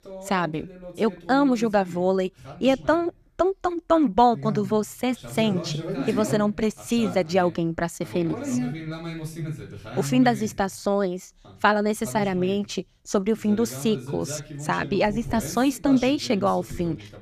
sabe? Eu amo jogar vôlei, e é tão, tão, tão, tão bom quando você sente que você não precisa de alguém para ser feliz. O fim das estações fala necessariamente sobre o fim dos ciclos, sabe? As estações também chegam ao fim,